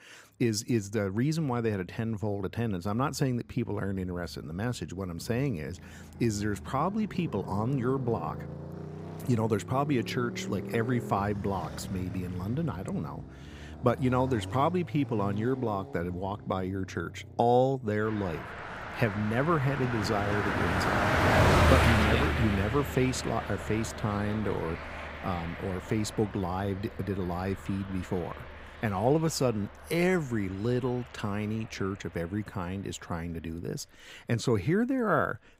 is is the reason why they had a tenfold attendance. I'm not saying that people aren't interested in the message. What I'm saying is is there's probably people on your block. You know, there's probably a church like every five blocks, maybe in London. I don't know. But, you know, there's probably people on your block that have walked by your church all their life, have never had a desire to go inside. But you never, yep. you never or Facetimed or um, or Facebook Live did a live feed before, and all of a sudden, every little tiny church of every kind is trying to do this, and so here there are